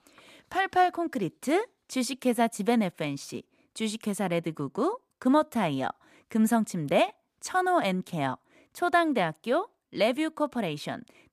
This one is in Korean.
88콘크리트 주식회사 지벤 FNC 주식회사 레드구구 금호 타이어, 금성침대, 천호 엔케어, 초당대학교, 레뷰 코퍼레이션,